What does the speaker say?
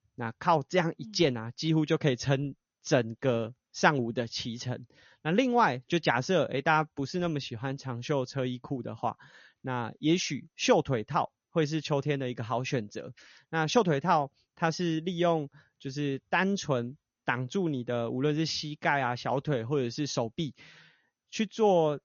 。那靠这样一件啊，几乎就可以撑整个。上午的骑乘。那另外，就假设，哎、欸，大家不是那么喜欢长袖车衣裤的话，那也许袖腿套会是秋天的一个好选择。那袖腿套，它是利用就是单纯挡住你的，无论是膝盖啊、小腿或者是手臂，去做